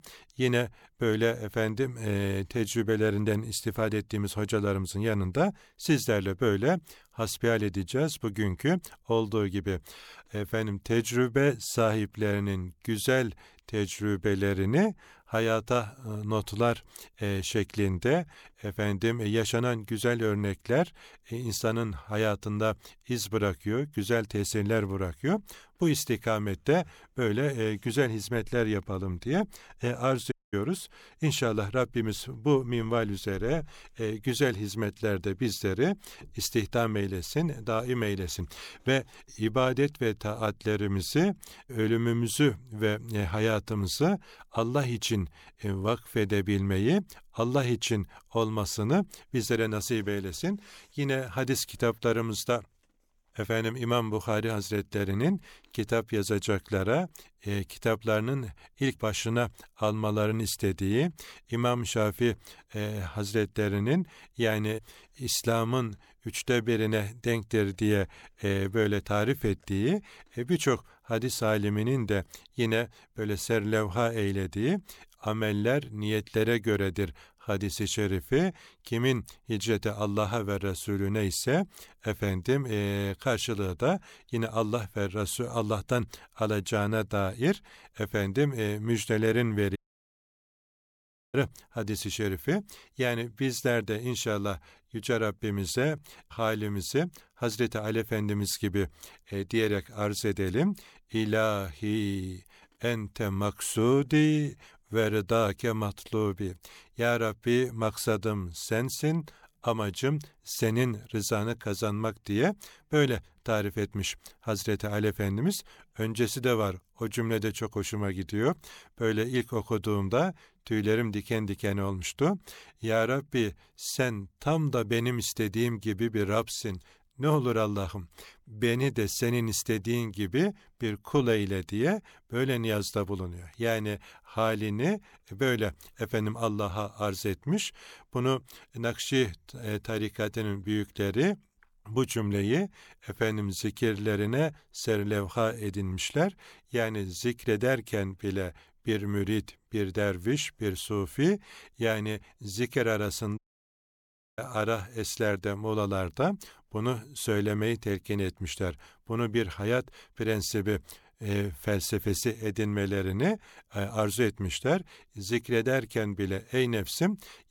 yine böyle efendim e, tecrübelerinden istifade ettiğimiz hocalarımızın yanında sizlerle böyle hasbihal edeceğiz. Bugünkü olduğu gibi efendim tecrübe sahiplerinin güzel tecrübelerini hayata notlar şeklinde efendim yaşanan güzel örnekler insanın hayatında iz bırakıyor, güzel tesirler bırakıyor. Bu istikamette böyle güzel hizmetler yapalım diye arzu ediyoruz. İnşallah Rabbimiz bu minval üzere güzel hizmetlerde bizleri istihdam eylesin, daim eylesin ve ibadet ve taatlerimizi ölümümüzü ve hayatımızı Allah için vakfedebilmeyi, Allah için olmasını bizlere nasip eylesin. Yine hadis kitaplarımızda, efendim İmam Bukhari Hazretleri'nin kitap yazacaklara e, kitaplarının ilk başına almalarını istediği İmam Şafi e, Hazretlerinin yani İslam'ın üçte birine denktir diye e, böyle tarif ettiği e, birçok hadis aliminin de yine böyle serlevha eylediği ameller niyetlere göredir hadisi şerifi kimin hicreti Allah'a ve Resulüne ise efendim e, karşılığı da yine Allah ve Resulü Allah'tan alacağına dair efendim e, müjdelerin verildiği uyarı hadisi şerifi. Yani bizler de inşallah yüce Rabbimize halimizi Hazreti Ali Efendimiz gibi e, diyerek arz edelim. İlahi ente maksudi verdake matlubi. Ya Rabbi maksadım sensin amacım senin rızanı kazanmak diye böyle tarif etmiş Hazreti Ali Efendimiz. Öncesi de var o cümlede çok hoşuma gidiyor. Böyle ilk okuduğumda tüylerim diken diken olmuştu. Ya Rabbi sen tam da benim istediğim gibi bir Rabsin ne olur Allah'ım beni de senin istediğin gibi bir kul ile diye böyle niyazda bulunuyor. Yani halini böyle efendim Allah'a arz etmiş. Bunu Nakşi tarikatının büyükleri bu cümleyi efendim, zikirlerine serlevha edinmişler. Yani zikrederken bile bir mürit, bir derviş, bir sufi, yani zikir arasında ara eslerde, molalarda bunu söylemeyi telkin etmişler. Bunu bir hayat prensibi, e, felsefesi edinmelerini e, arzu etmişler. Zikrederken bile ey nefsim,